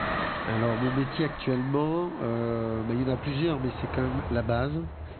Alors mon métier actuellement, euh, bah, il y en a plusieurs, mais c'est quand même la base,